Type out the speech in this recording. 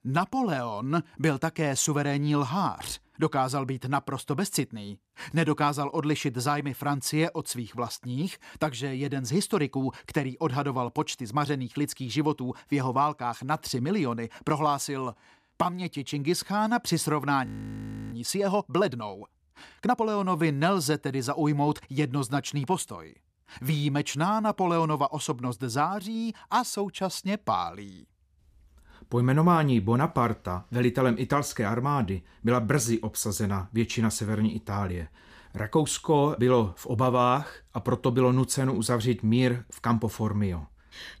Napoleon byl také suverénní lhář, Dokázal být naprosto bezcitný, nedokázal odlišit zájmy Francie od svých vlastních, takže jeden z historiků, který odhadoval počty zmařených lidských životů v jeho válkách na 3 miliony, prohlásil paměti Čingischána při srovnání s jeho blednou. K Napoleonovi nelze tedy zaujmout jednoznačný postoj. Výjimečná Napoleonova osobnost září a současně pálí. Po Pojmenování Bonaparta velitelem italské armády byla brzy obsazena většina severní Itálie. Rakousko bylo v obavách a proto bylo nuceno uzavřít mír v Campo Formio.